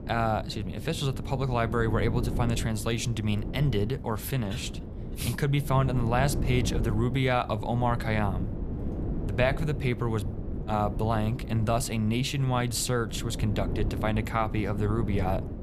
excuse me, officials at the public library were able to find the translation to mean "ended" or "finished," and could be found on the last page of the Rubia of Omar Khayyam. The back of the paper was uh, blank, and thus a nationwide search was conducted to find a copy of the Rubia